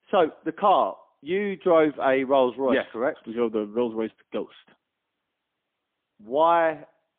So, the car you drove a Rolls Royce, yes. correct? Yes, we drove the Rolls Royce Ghost. Why